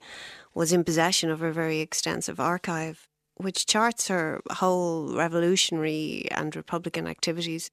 was in possession of a very extensive archive which charts her whole revolutionary and republican activities